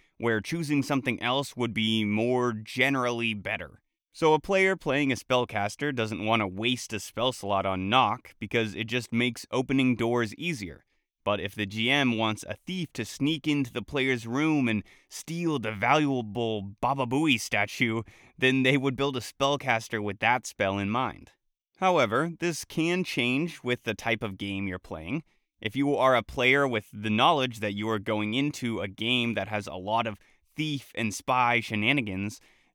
where choosing something else would be more generally better so a player playing a spellcaster doesn't want to waste a spell slot on knock because it just makes opening doors easier but if the gm wants a thief to sneak into the player's room and steal the valuable bababui statue then they would build a spellcaster with that spell in mind however this can change with the type of game you're playing if you are a player with the knowledge that you are going into a game that has a lot of thief and spy shenanigans